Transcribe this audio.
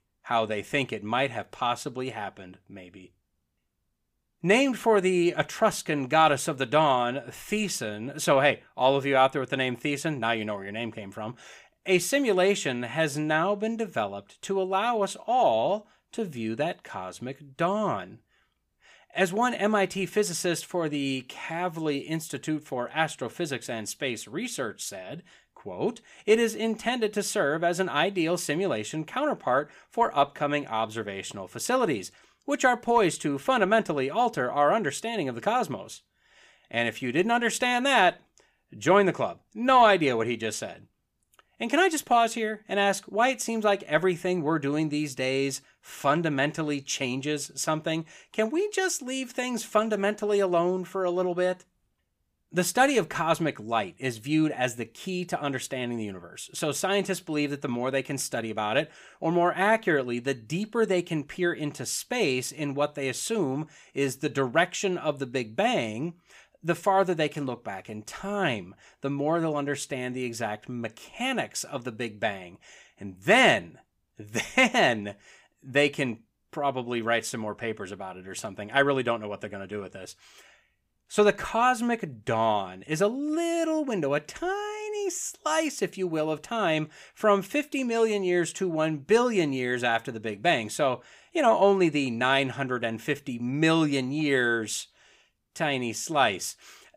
how they think it might have possibly happened, maybe. Named for the Etruscan goddess of the dawn, Theson, so hey, all of you out there with the name Theson, now you know where your name came from. A simulation has now been developed to allow us all to view that cosmic dawn. As one MIT physicist for the Kavli Institute for Astrophysics and Space Research said, quote, It is intended to serve as an ideal simulation counterpart for upcoming observational facilities. Which are poised to fundamentally alter our understanding of the cosmos. And if you didn't understand that, join the club. No idea what he just said. And can I just pause here and ask why it seems like everything we're doing these days fundamentally changes something? Can we just leave things fundamentally alone for a little bit? The study of cosmic light is viewed as the key to understanding the universe. So scientists believe that the more they can study about it, or more accurately, the deeper they can peer into space in what they assume is the direction of the Big Bang, the farther they can look back in time. The more they'll understand the exact mechanics of the Big Bang. And then, then they can probably write some more papers about it or something. I really don't know what they're gonna do with this. So the cosmic dawn is a little window, a tiny slice, if you will, of time from 50 million years to 1 billion years after the Big Bang. So, you know, only the 950 million years tiny slice.